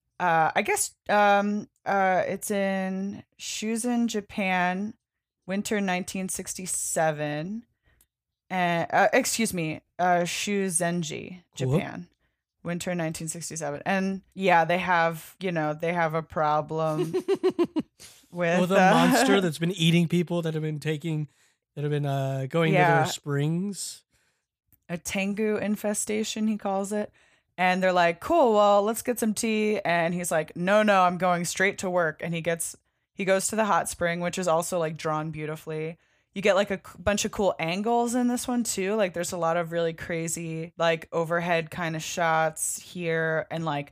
uh, I guess um uh it's in Shuzen Japan, winter nineteen sixty seven, and uh, excuse me uh Shuzenji Japan, cool. winter nineteen sixty seven, and yeah they have you know they have a problem with a well, uh, monster that's been eating people that have been taking that have been uh, going yeah. to their springs, a tengu infestation he calls it. And they're like, cool, well, let's get some tea. And he's like, no, no, I'm going straight to work. And he gets, he goes to the hot spring, which is also like drawn beautifully. You get like a bunch of cool angles in this one, too. Like there's a lot of really crazy, like overhead kind of shots here. And like,